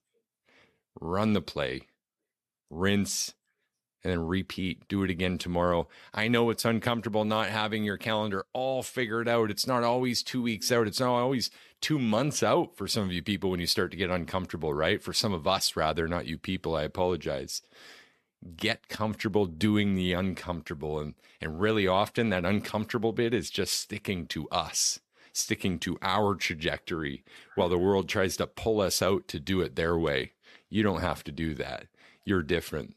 Run the play. Rinse. And then repeat, do it again tomorrow. I know it's uncomfortable not having your calendar all figured out. It's not always two weeks out. It's not always two months out for some of you people when you start to get uncomfortable, right? For some of us, rather, not you people. I apologize. Get comfortable doing the uncomfortable. And, and really often, that uncomfortable bit is just sticking to us, sticking to our trajectory while the world tries to pull us out to do it their way. You don't have to do that, you're different.